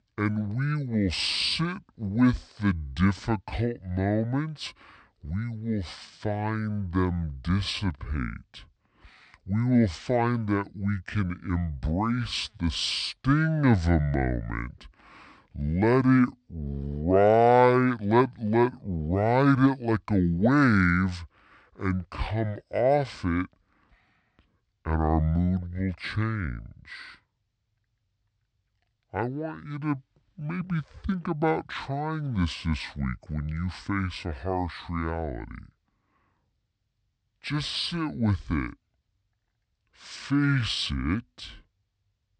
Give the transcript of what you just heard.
and we will sit with the difficult moments, we will find them dissipate. We will find that we can embrace the sting of a moment, let it ride, let let ride it like a wave and come off it and our mood will change. I want you to maybe think about trying this this week when you face a harsh reality. Just sit with it. Face it